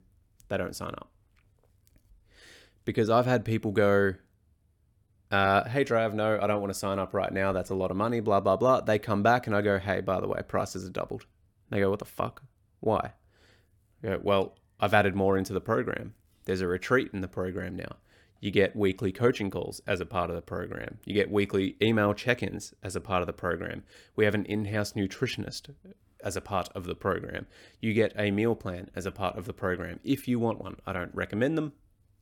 they don't sign up. Because I've had people go, uh "Hey, drive, no, I don't want to sign up right now. That's a lot of money." Blah blah blah. They come back and I go, "Hey, by the way, prices are doubled." They go, "What the fuck? Why?" I go, well, I've added more into the program. There's a retreat in the program now. You get weekly coaching calls as a part of the program. You get weekly email check-ins as a part of the program. We have an in-house nutritionist. As a part of the program, you get a meal plan as a part of the program. If you want one, I don't recommend them,